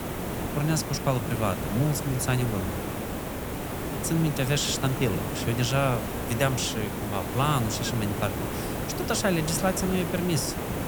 pornească o școală privată mulți, mulți ani în urmă. Țin minte, avea și ștampilă. Și eu deja vedeam și cumva planul și așa mai departe. Și tot așa, legislația nu e permis.